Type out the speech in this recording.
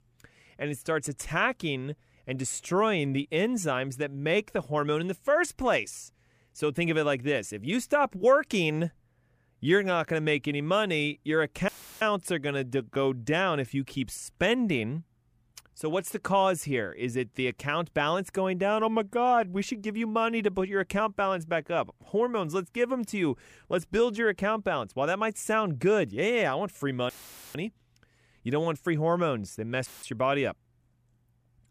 and it starts attacking and destroying the enzymes that make the hormone in the first place. So think of it like this if you stop working, you're not going to make any money. Your accounts are going to do- go down if you keep spending so what's the cause here? is it the account balance going down? oh my god, we should give you money to put your account balance back up. hormones, let's give them to you. let's build your account balance. while that might sound good, yeah, yeah, i want free money. you don't want free hormones. they mess your body up.